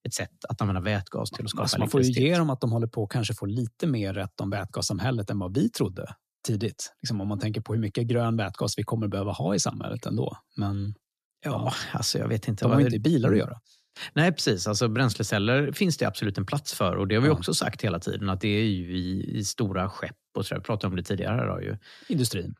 ett sätt att använda vätgas till man, att skapa livsmedel. Alltså man får elektricitet. Ju ge dem att de håller på att få lite mer rätt om vätgassamhället än vad vi trodde tidigt. Liksom om man tänker på hur mycket grön vätgas vi kommer behöva ha i samhället ändå. Men, ja, ja. Alltså jag vet inte. De vad inte det är i bilar att göra. Nej, precis. Alltså Bränsleceller finns det absolut en plats för. Och Det har vi också sagt hela tiden, att det är ju i, i stora skepp. Och så vi pratade om det tidigare. Då, ju. Industrin.